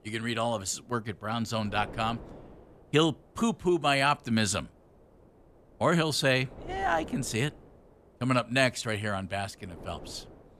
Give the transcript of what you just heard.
You can read all of his work at Brownzone.com. He'll poo-poo my optimism. Or he'll say, Yeah, I can see it. Coming up next, right here on Baskin and Phelps.